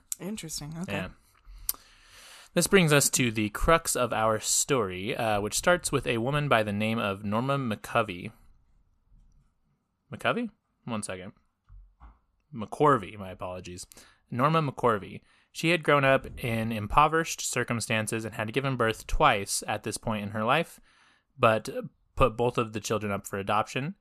Interesting. Okay. Yeah. This brings us to the crux of our story, uh, which starts with a woman by the name of Norma McCovey. McCovey? One second. McCorvey. My apologies, Norma McCorvey. She had grown up in impoverished circumstances and had given birth twice at this point in her life, but put both of the children up for adoption.